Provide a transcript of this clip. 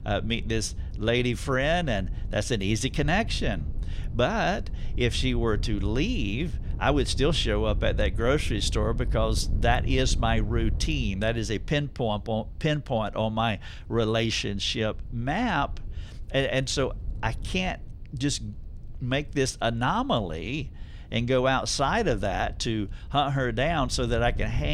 uh, meet this lady friend, and that's an easy connection. But if she were to leave, I would still show up at that grocery store because that is my routine. That is a pinpoint on, pinpoint on my relationship map. And, and so I can't just make this anomaly. And go outside of that to hunt her down so that I can